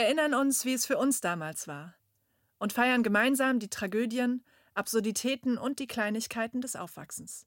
uns, wie es für uns damals war und feiern gemeinsam die Tragödien, Absurditäten und die Kleinigkeiten des Aufwachsens.